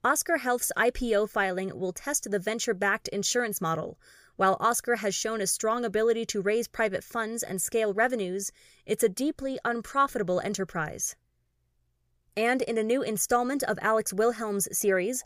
Oscar Health's IPO filing will test the venture backed insurance model. While Oscar has shown a strong ability to raise private funds and scale revenues, it's a deeply unprofitable enterprise. And in a new installment of Alex Wilhelm's series,